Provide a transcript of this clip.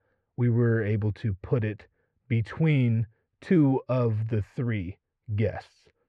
we were able to put it between two of the three guests.